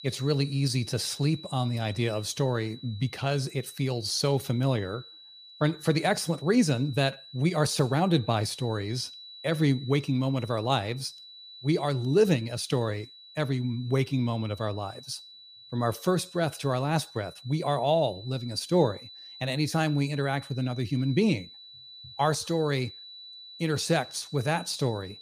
it's really easy to sleep on the idea of story because it feels so familiar. And for the excellent reason that we are surrounded by stories every waking moment of our lives, we are living a story every waking moment of our lives. From our first breath to our last breath, we are all living a story. And anytime we interact with another human being, our story intersects with that story.